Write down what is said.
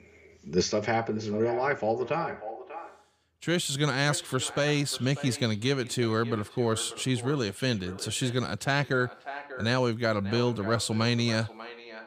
This stuff happens in real life all the time. Trish is going to ask for space. Mickey's going to give it to her, but of course, she's really offended. So she's going to attack her. And now we've got to build to WrestleMania.